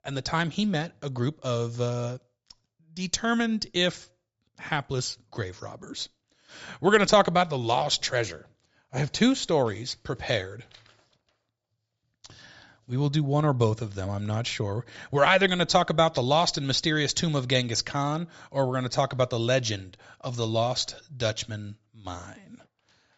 and the time he met a group of. Uh, Determined if hapless grave robbers. We're going to talk about the lost treasure. I have two stories prepared. We will do one or both of them. I'm not sure. We're either going to talk about the lost and mysterious tomb of Genghis Khan, or we're going to talk about the legend of the lost Dutchman mine